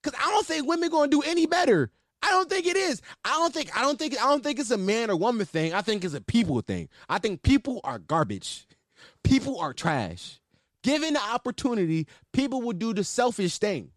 cause I don't think women gonna do any better. I don't think it is. I don't think, I don't think I don't think it's a man or woman thing. I think it's a people thing. I think people are garbage. People are trash. Given the opportunity, people will do the selfish thing.